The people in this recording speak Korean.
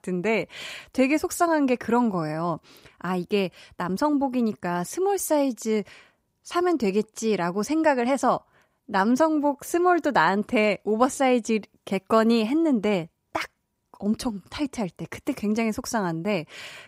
되게 속상한 게 그런 거예요. 아 이게 남성복이니까 스몰 사이즈 사면 되겠지라고 생각을 해서 남성복 스몰도 나한테 오버 사이즈 객건이 했는데 딱 엄청 타이트할 때 그때 굉장히 속상한데